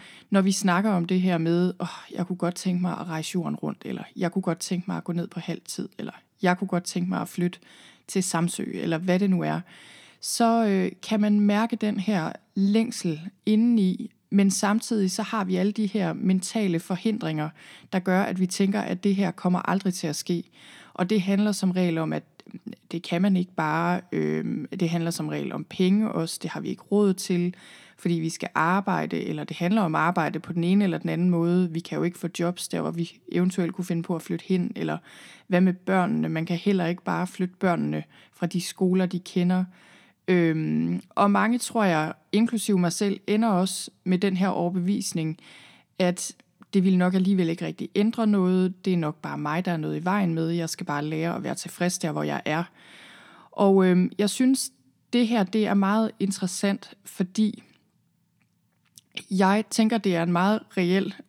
når vi snakker om det her med, at oh, jeg kunne godt tænke mig at rejse jorden rundt, eller jeg kunne godt tænke mig at gå ned på halvtid, eller jeg kunne godt tænke mig at flytte til samsøg, eller hvad det nu er, så øh, kan man mærke den her længsel indeni, men samtidig så har vi alle de her mentale forhindringer, der gør, at vi tænker, at det her kommer aldrig til at ske. Og det handler som regel om, at det kan man ikke bare. Øh, det handler som regel om penge også, det har vi ikke råd til fordi vi skal arbejde, eller det handler om arbejde på den ene eller den anden måde. Vi kan jo ikke få jobs der, hvor vi eventuelt kunne finde på at flytte hen, eller hvad med børnene. Man kan heller ikke bare flytte børnene fra de skoler, de kender. Øhm, og mange, tror jeg, inklusive mig selv, ender også med den her overbevisning, at det vil nok alligevel ikke rigtig ændre noget. Det er nok bare mig, der er noget i vejen med. Jeg skal bare lære at være tilfreds der, hvor jeg er. Og øhm, jeg synes, det her det er meget interessant, fordi jeg tænker, det er en meget reel